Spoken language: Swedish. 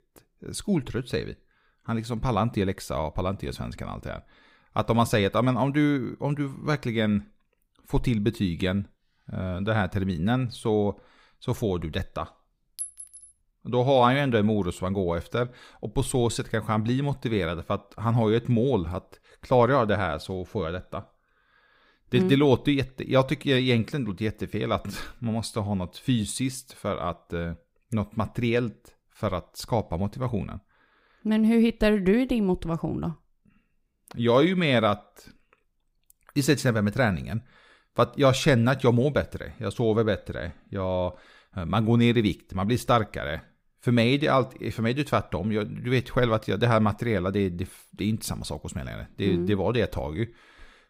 skoltrött. Han pallar inte och göra läxa och svenskan. Att om man säger att ja, men om, du, om du verkligen får till betygen eh, den här terminen. Så, så får du detta. Då har han ju ändå en moros som han går efter. Och på så sätt kanske han blir motiverad. För att han har ju ett mål. Att klara det här så får jag detta. Det, det låter jätte, jag tycker egentligen det låter jättefel att man måste ha något fysiskt för att Något materiellt för att skapa motivationen Men hur hittar du din motivation då? Jag är ju mer att I till att med träningen För att jag känner att jag mår bättre Jag sover bättre jag, Man går ner i vikt, man blir starkare För mig är det, allt, för mig är det tvärtom jag, Du vet själv att jag, det här materiella, det, det, det är inte samma sak hos mig längre Det, mm. det var det ett tag ju